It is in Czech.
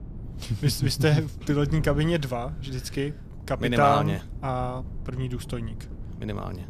vy, vy jste v pilotní kabině dva že vždycky, Kapitán Minimálně. A první důstojník. Minimálně.